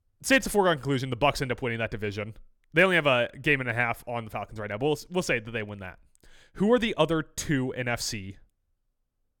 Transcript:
Say it's a foregone conclusion. The Bucks end up winning that division. They only have a game and a half on the Falcons right now. But we'll we'll say that they win that. Who are the other two NFC